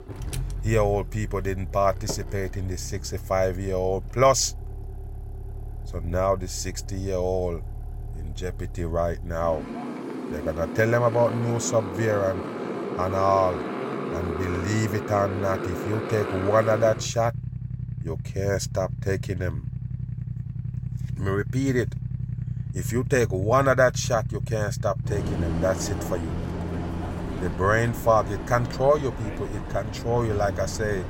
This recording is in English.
60-year-old people didn't participate in the 65-year-old plus. So now the 60-year-old in jeopardy right now. They're going to tell them about new sub and all. And believe it or not, if you take one of that shot, you can't stop taking them. Let me repeat it. If you take one of that shot, you can't stop taking them. That's it for you. The brain fog, it control you people. It control you, like I say,